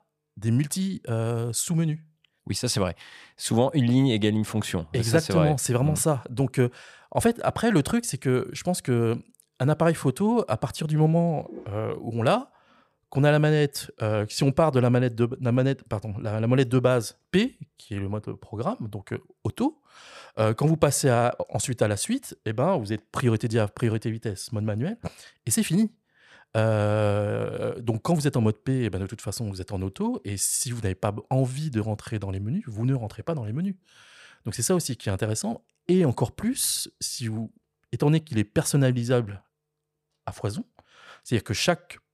des multi-sous-menus. Euh, oui ça c'est vrai. Souvent une ligne égale une fonction. Exactement, ça, c'est, vrai. c'est vraiment mmh. ça. Donc euh, en fait, après le truc c'est que je pense qu'un appareil photo à partir du moment euh, où on l'a qu'on a la manette euh, si on part de la manette de, de la manette pardon, la, la molette de base P qui est le mode programme donc euh, auto euh, quand vous passez à, ensuite à la suite et eh ben vous êtes priorité dia priorité vitesse mode manuel et c'est fini. Euh, donc quand vous êtes en mode P et ben de toute façon vous êtes en auto et si vous n'avez pas envie de rentrer dans les menus vous ne rentrez pas dans les menus donc c'est ça aussi qui est intéressant et encore plus si vous, étant donné qu'il est personnalisable à foison c'est à dire que chaque